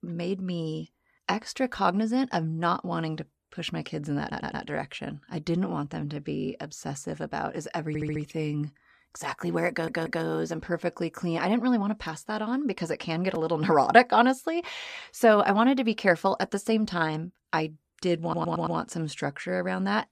made me Extra cognizant of not wanting to push my kids in that direction. I didn't want them to be obsessive about is everything exactly where it goes and perfectly clean. I didn't really want to pass that on because it can get a little neurotic, honestly. So I wanted to be careful. At the same time, I did want some structure around that.